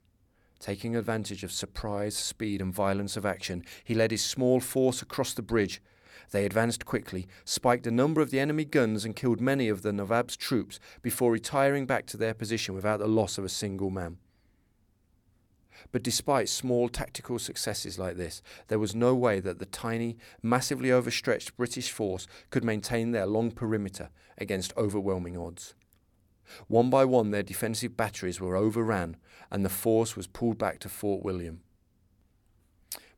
Taking advantage of surprise, speed, and violence of action, he led his small force across the bridge. They advanced quickly, spiked a number of the enemy guns, and killed many of the Navab's troops before retiring back to their position without the loss of a single man. But despite small tactical successes like this, there was no way that the tiny, massively overstretched British force could maintain their long perimeter against overwhelming odds. One by one, their defensive batteries were overran and the force was pulled back to Fort William.